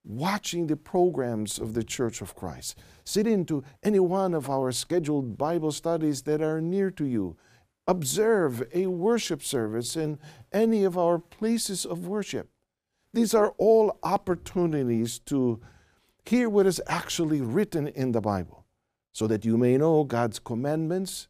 Watching the programs of the Church of Christ, sit in to any one of our scheduled Bible studies that are near to you, observe a worship service in any of our places of worship. These are all opportunities to hear what is actually written in the Bible so that you may know God's commandments